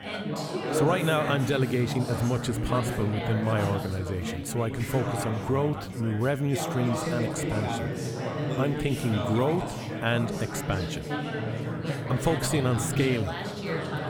So right now I'm delegating as much as possible within my organization so I can focus on growth, new revenue streams and expansion. I'm thinking growth and expansion. I'm focusing on scaling.